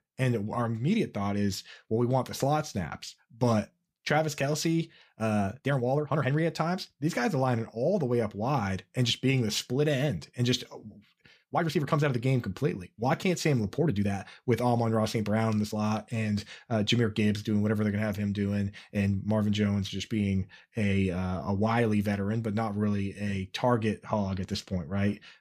And our immediate thought is, well, we want the slot snaps, but Travis Kelsey, uh, Darren Waller, Hunter Henry at times—these guys are lining all the way up wide and just being the split end and just wide receiver comes out of the game completely. Why can't Sam Laporta do that with Amon Ross St. Brown in the slot and uh, Jameer Gibbs doing whatever they're going to have him doing and Marvin Jones just being a, uh, a wily veteran, but not really a target hog at this point. Right. Uh,